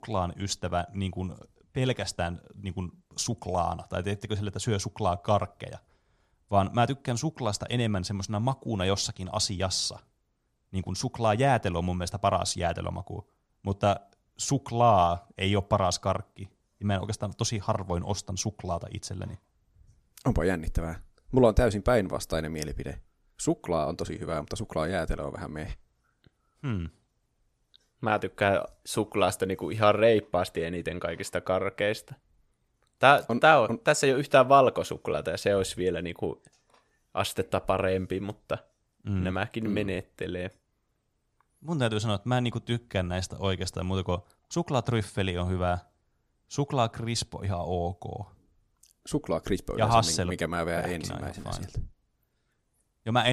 ystävä niin kuin pelkästään niin kuin suklaana. Tai teettekö sille, että syö karkkeja, Vaan mä tykkään suklaasta enemmän semmoisena makuuna jossakin asiassa. Niin kuin suklaajäätelö on mun mielestä paras jäätelömaku. Mutta suklaa ei ole paras karkki. Ja mä mä oikeastaan tosi harvoin ostan suklaata itselleni. Onpa jännittävää. Mulla on täysin päinvastainen mielipide. Suklaa on tosi hyvää, mutta suklaan jäätelö on vähän meh. Hmm. Mä tykkään suklaasta niinku ihan reippaasti eniten kaikista karkeista. Tää, on, tää on, tässä ei ole yhtään valkosuklaata, ja se olisi vielä niinku astetta parempi, mutta hmm. nämäkin hmm. menettelee. Mun täytyy sanoa, että mä en niinku tykkään näistä oikeastaan, muuta kuin suklaatryffeli on hyvää, suklaakrispo ihan ok suklaa Ja osa, hassel. Mikä mä vielä ensimmäisenä sieltä. Jo mä